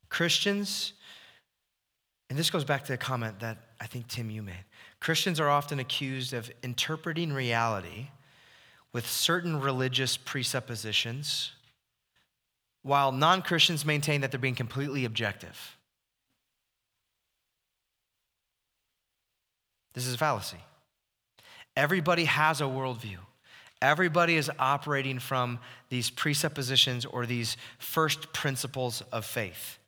christians and this goes back to the comment that i think tim you made christians are often accused of interpreting reality with certain religious presuppositions while non Christians maintain that they're being completely objective, this is a fallacy. Everybody has a worldview, everybody is operating from these presuppositions or these first principles of faith.